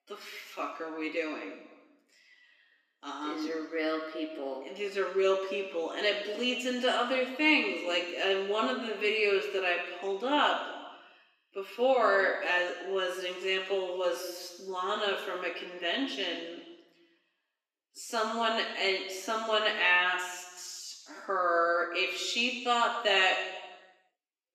the fuck are we doing? These um, are real people. These are real people, and it bleeds into other things. Like, and one of the videos that I pulled up before as was an example was Lana from a convention. Someone and uh, someone asked her if she thought that